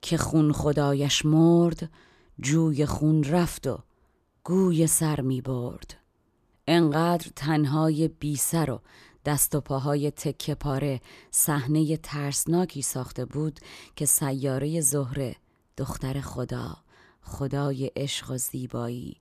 که خون خدایش مرد جوی خون رفت و گوی سر می برد انقدر تنهای بی سر و دست و پاهای تکه پاره صحنه ترسناکی ساخته بود که سیاره زهره دختر خدا خدای عشق و زیبایی